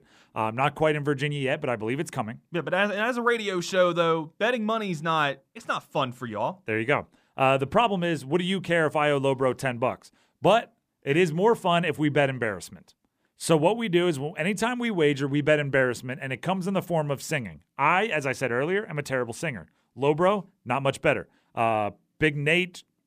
Uh, not quite in Virginia yet, but I believe it's coming. Yeah, but as, and as a radio show, though, betting money's not—it's not fun for y'all. There you go. Uh, the problem is, what do you care if I owe Lobro ten bucks? But it is more fun if we bet embarrassment. So, what we do is, anytime we wager, we bet embarrassment, and it comes in the form of singing. I, as I said earlier, am a terrible singer. Lowbro, not much better. Uh, Big Nate,